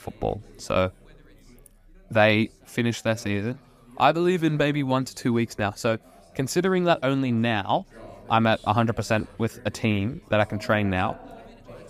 football. So, they finish their season, I believe, in maybe one to two weeks now. So, considering that only now I'm at 100% with a team that I can train now.